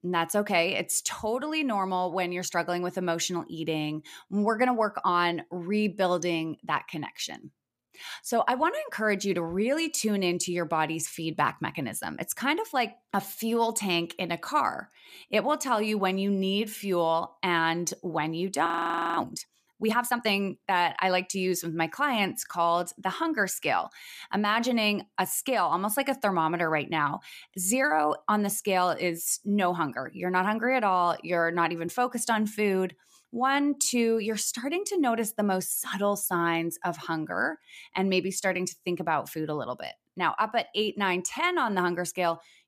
And that's okay. It's totally normal when you're struggling with emotional eating. We're going to work on rebuilding that connection. So I want to encourage you to really tune into your body's feedback mechanism. It's kind of like a fuel tank in a car, it will tell you when you need fuel and when you don't. We have something that I like to use with my clients called the hunger scale. Imagining a scale, almost like a thermometer right now. Zero on the scale is no hunger. You're not hungry at all. You're not even focused on food. One, two, you're starting to notice the most subtle signs of hunger and maybe starting to think about food a little bit. Now, up at eight, nine, 10 on the hunger scale,